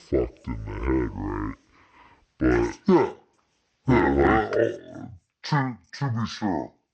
fucked in the head, right? But yeah. Like, uh, to, to be sure